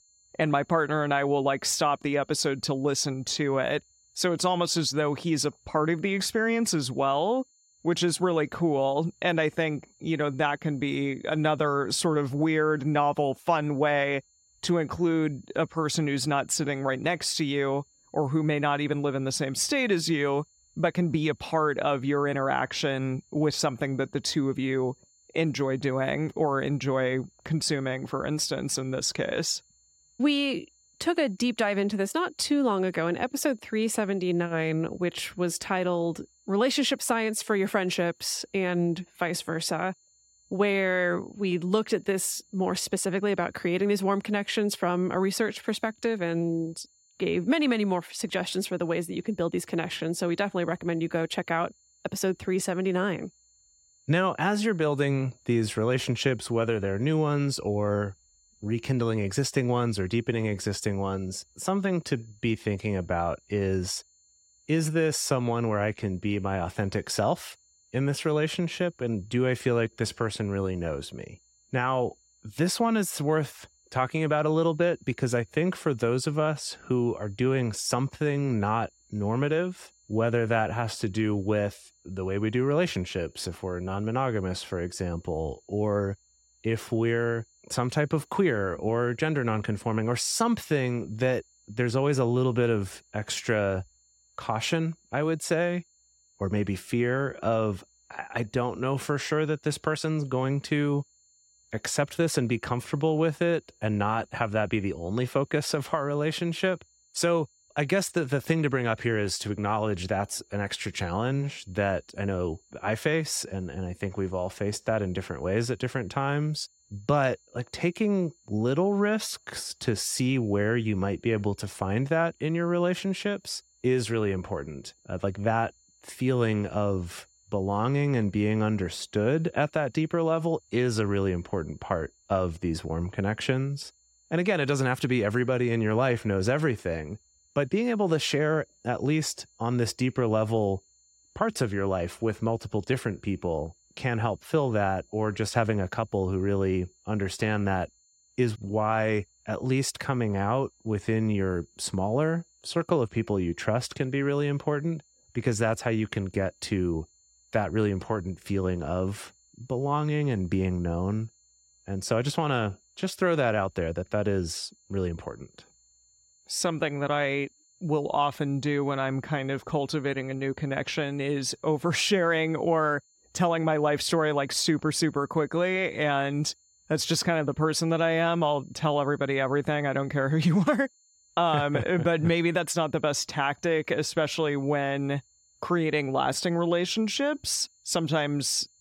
And my partner and I will like stop the episode to listen to it. So it's almost as though he's a part of the experience as well, which is really cool. And I think, you know, that can be another sort of weird, novel, fun way to include a person who's not sitting right next to you. Or who may not even live in the same state as you, but can be a part of your interaction with something that the two of you enjoy doing or enjoy consuming, for instance, in this case. We took a deep dive into this not too long ago in episode 379, which was titled Relationship Science for Your Friendships and Vice Versa, where we looked at this more specifically about creating these warm connections from a research perspective and. Gave many, many more suggestions for the ways that you can build these connections. So we definitely recommend you go check out episode 379. Now, as you're building these relationships, whether they're new ones or rekindling existing ones or deepening existing ones, something to be thinking about is Is this someone where I can be my authentic self in this relationship? And do I feel like this person really knows me? Now, this one is worth. Talking about a little bit because I think for those of us who are doing something not normative, whether that has to do with the way we do relationships, if we're non monogamous, for example, or if we're some type of queer or gender non conforming or something, that there's always a little bit of extra caution, I would say, or maybe fear of, I, I don't know for sure that this person's going to. Accept this and be comfortable with it and not have that be the only focus of our relationship. So, I guess that the thing to bring up here is to acknowledge that's an extra challenge that I know I face. And, and I think we've all faced that in different ways at different times. But, like, taking little risks to see where you might be able to find that in your relationships is really important. Uh, like, that feeling of Belonging and being understood at that deeper level is a really important part of these warm connections. And again, it doesn't have to be everybody in your life knows everything, but being able to share at least on this deeper level parts of your life with multiple different people can help fill that. Or just having a couple who really understand that is why at least coming out within your smaller circle of people you trust can be really important, because that's how you can get to. That really important feeling of belonging and being known. And so I just want to just throw that out there that that is really important. Something that I will often do when I'm kind of cultivating a new connection is oversharing or telling my life story like super, super quickly. And that's just kind of the person that I am. I'll tell everybody everything. I don't care who you are. Um, but maybe that's not the best tactic, especially when. Creating lasting relationships. Sometimes